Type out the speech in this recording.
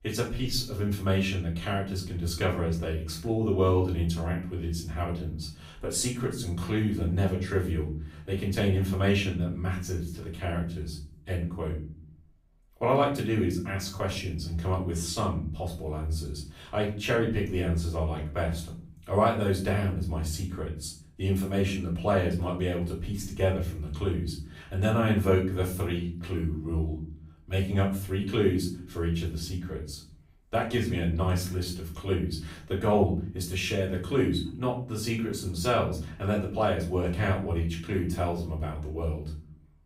it's a piece of information that characters can discover as they explore the world and interact with its inhabitants but secrets and clues are never trivial they contain information that matters to the characters end quote what I like to do is ask questions and come up with some possible answers. I cherry pick the answers I like best. I write those down as my secrets, the information the players might be able to piece together from the clues. And then I invoke the three clue rule, making up three clues for each of the secrets. That gives me a nice list of clues. The goal is to share the clues, not the secrets themselves, and let the players work out what each clue tells them about the world.